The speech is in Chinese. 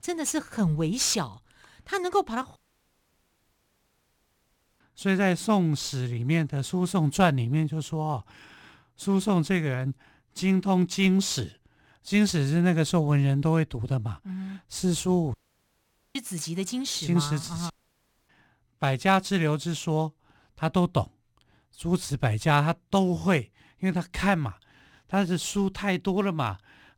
真的是很微小，他能够把它画，所以在《宋史》里面的苏送传里面就说，哦，苏送这个人精通经史。《金史》是那个时候文人都会读的嘛？嗯、四书五史》子集的《经史》吗？《经史》子集，百家之流之说他都懂，诸子百家他都会，因为他看嘛，他是书太多了嘛，